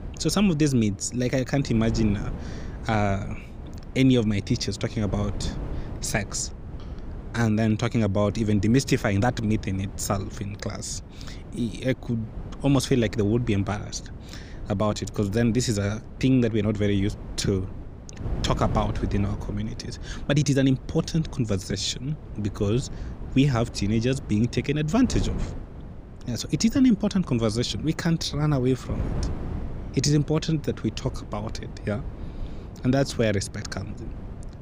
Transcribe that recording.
so some of these myths, like i can't imagine uh, uh, any of my teachers talking about sex and then talking about even demystifying that myth in itself in class. i could almost feel like they would be embarrassed about it because then this is a thing that we're not very used to talk about within our communities. but it is an important conversation because we have teenagers being taken advantage of. Yeah, so it is an important conversation. we can't run away from it. It is important that we talk about it, yeah. And that's where respect comes in.